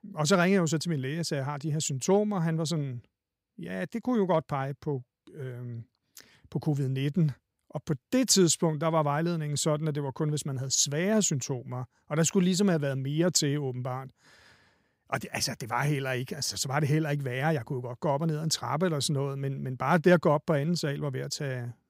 Og så ringede jeg jo så til min læge og sagde, at jeg har de her symptomer. Han var sådan, ja, det kunne jo godt pege på, øh, på covid-19. Og på det tidspunkt, der var vejledningen sådan, at det var kun, hvis man havde svære symptomer. Og der skulle ligesom have været mere til, åbenbart. Og det, altså, det var heller ikke, altså, så var det heller ikke værre. Jeg kunne jo godt gå op og ned ad en trappe eller sådan noget. Men, men bare det at gå op på anden sal var ved at tage,